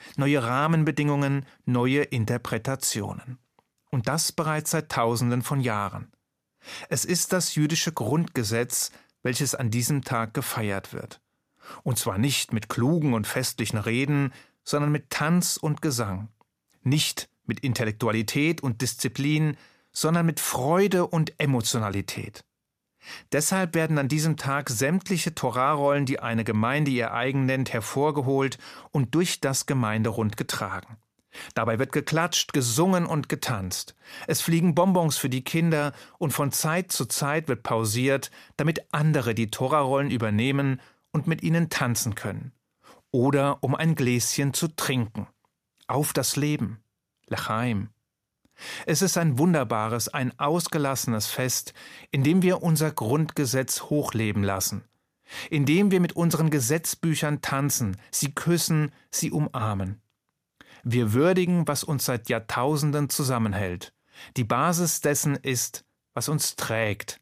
neue Rahmenbedingungen, neue Interpretationen. Und das bereits seit Tausenden von Jahren. Es ist das jüdische Grundgesetz, welches an diesem Tag gefeiert wird. Und zwar nicht mit klugen und festlichen Reden, sondern mit Tanz und Gesang. Nicht mit Intellektualität und Disziplin, sondern mit Freude und Emotionalität. Deshalb werden an diesem Tag sämtliche Torarollen, die eine Gemeinde ihr Eigen nennt, hervorgeholt und durch das Gemeinderund getragen. Dabei wird geklatscht, gesungen und getanzt. Es fliegen Bonbons für die Kinder und von Zeit zu Zeit wird pausiert, damit andere die Torarollen übernehmen und mit ihnen tanzen können. Oder um ein Gläschen zu trinken. Auf das Leben. Lachaim. Es ist ein wunderbares, ein ausgelassenes Fest, in dem wir unser Grundgesetz hochleben lassen, in dem wir mit unseren Gesetzbüchern tanzen, sie küssen, sie umarmen. Wir würdigen, was uns seit Jahrtausenden zusammenhält. Die Basis dessen ist, was uns trägt,